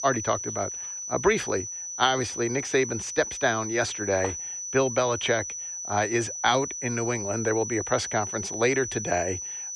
already talked about uh, briefly. Obviously, Nick Saban steps down yesterday. Bill Belichick. Uh, is out in New England. There will be a press conference later today.